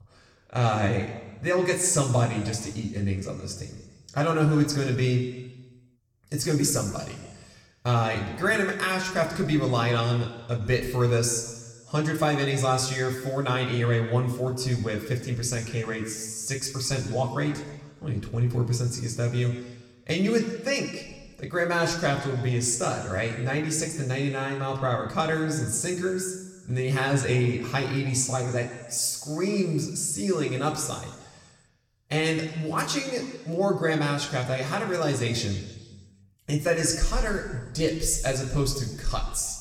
Uh, I. They'll get somebody just to eat innings on this team. I don't know who it's going to be. It's going to be somebody. Uh, Graham Ashcraft could be relied on a bit for this. 105 innings last year, 4.9 ERA, 1.42 with 15% K rate, 6% walk rate, only 24% CSW. And you would think that Graham Ashcraft would be a stud, right? 96 to 99 mile per hour cutters and sinkers, and he has a high 80 slider that. Screams ceiling and upside. And watching more Graham Ashcraft, I had a realization it's that his cutter dips as opposed to cuts.